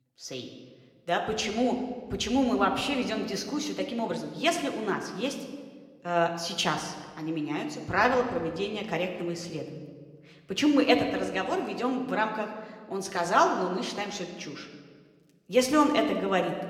say. Да, почему, почему мы вообще ведем дискуссию таким образом? Если у нас есть э, сейчас, они меняются, правила проведения корректного исследования, Почему мы этот разговор ведем в рамках, он сказал, но мы считаем, что это чушь. Если он это говорит,